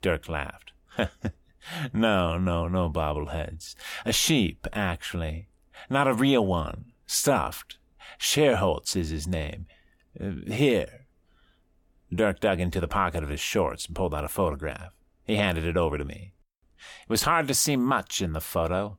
Dirk laughed. no, no, no bobbleheads. A sheep, actually not a real one. stuffed. scherholtz is his name. Uh, here." dirk dug into the pocket of his shorts and pulled out a photograph. he handed it over to me. it was hard to see much in the photo.